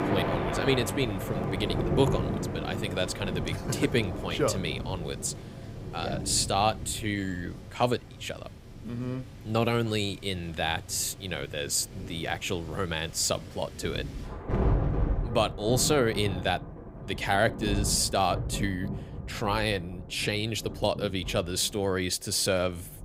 point onwards. I mean, it's been from the beginning of the book onwards, but I think that's kind of the big tipping point sure. to me. Onwards, uh, yeah. start to cover each other, mm-hmm. not only in that you know there's the actual romance subplot to it, but also in that the characters start to try and change the plot of each other's stories to serve